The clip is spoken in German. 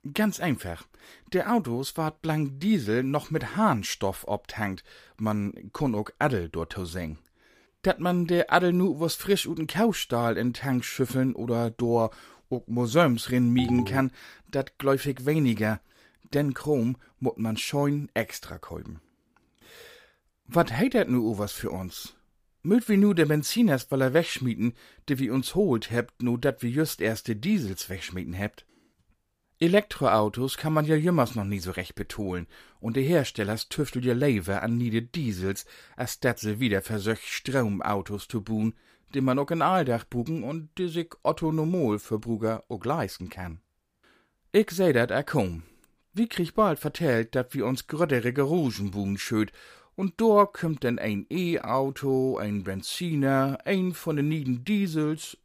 Ganz einfach, der Autos war blank Diesel noch mit Harnstoff optengt, man kunnt Adel dort to sehen. Dat man der Adel nu was frisch Kaustahl in Tank schüffeln oder dor uk Mosäums kann, dat gläufig weniger, denn Chrom muot man scheun extra kolben Wat hat das nu was für uns? müd wir nu de Benzin erst der wegschmieden, de wir uns holt hebt, nu dat wir just erst de Diesels wegschmieden hebt? Elektroautos kann man ja jemals noch nie so recht betonen, und die Hersteller stiftet ja Leber an die Diesels, als dass sie wieder versöch Stromautos zu buhn die man auch in all und die sich autonom für Brüger leisten kann. Ich seh, dat er kommt. Wie krieg bald vertelt, dass wir uns größere Geräuschen schöd schüt, und dort kommt denn ein E-Auto, ein Benziner, ein von den Nieden Diesels